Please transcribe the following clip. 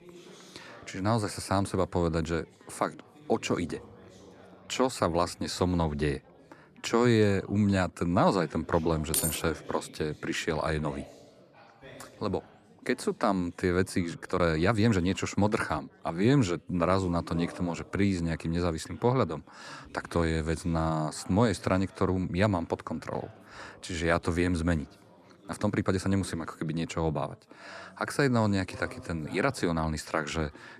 Čiže naozaj sa sám seba povedať, že fakt o čo ide? Čo sa vlastne so mnou deje? Čo je u mňa ten, naozaj ten problém, že ten šéf proste prišiel aj nový? Lebo keď sú tam tie veci, ktoré ja viem, že niečo šmodrchám a viem, že razu na to niekto môže prísť nejakým nezávislým pohľadom, tak to je vec na mojej strane, ktorú ja mám pod kontrolou. Čiže ja to viem zmeniť. A v tom prípade sa nemusím ako keby niečo obávať. Ak sa jedná o nejaký taký ten iracionálny strach, že